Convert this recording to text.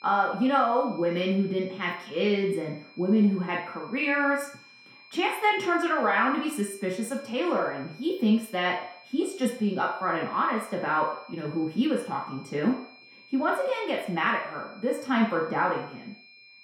Uh, you know, women who didn't have kids and women who had careers. Chance then turns it around to be suspicious of Taylor, and he thinks that he's just being upfront and honest about, you know, who he was talking to. He once again gets mad at her, this time for doubting him.